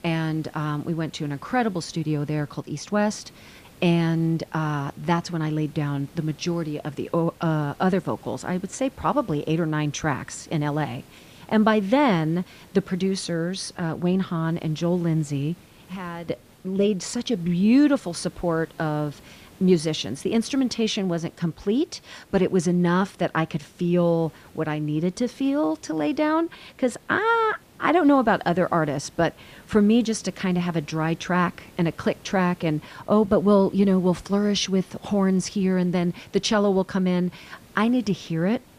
And um, we went to an incredible studio there called East West. And uh, that's when I laid down the majority of the uh, other vocals. I would say probably eight or nine tracks in LA. And by then, the producers, uh, Wayne Hahn and Joel Lindsay, had laid such a beautiful support of musicians. The instrumentation wasn't complete, but it was enough that I could feel what I needed to feel to lay down. Because I i don't know about other artists but for me just to kind of have a dry track and a click track and oh but we'll you know we'll flourish with horns here and then the cello will come in i need to hear it